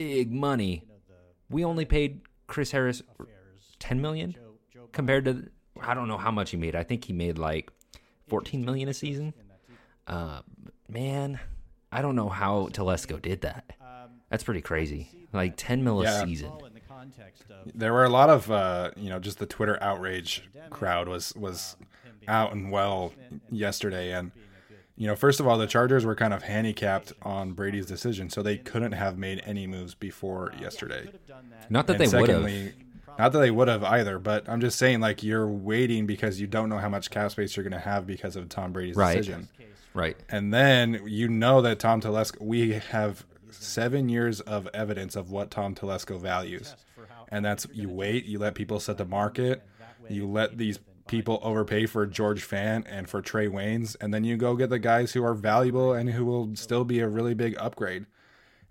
money we only paid chris harris 10 million compared to i don't know how much he made i think he made like 14 million a season uh man, I don't know how Telesco did that. That's pretty crazy. Like ten mil a yeah. season. There were a lot of uh, you know just the Twitter outrage crowd was was out and well yesterday, and you know first of all the Chargers were kind of handicapped on Brady's decision, so they couldn't have made any moves before yesterday. Not that and they would have. Not that they would have either. But I'm just saying, like you're waiting because you don't know how much cap space you're gonna have because of Tom Brady's right. decision. Right. And then you know that Tom Telesco we have seven years of evidence of what Tom Telesco values. And that's you wait, you let people set the market, you let these people overpay for George Fant and for Trey Wayne's, and then you go get the guys who are valuable and who will still be a really big upgrade.